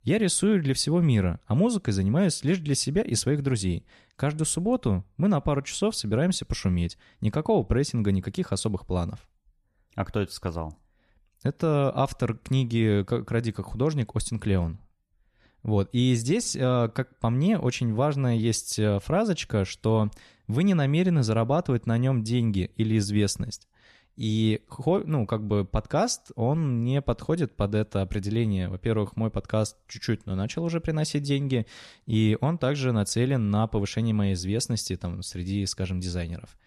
Я рисую для всего мира, а музыкой занимаюсь лишь для себя и своих друзей. Каждую субботу мы на пару часов собираемся пошуметь. Никакого прессинга, никаких особых планов. А кто это сказал? Это автор книги Кради как художник Остин Клеон. Вот. И здесь, как по мне, очень важная есть фразочка: что вы не намерены зарабатывать на нем деньги или известность. И ну, как бы подкаст, он не подходит под это определение. Во-первых, мой подкаст чуть-чуть, но начал уже приносить деньги, и он также нацелен на повышение моей известности там, среди, скажем, дизайнеров.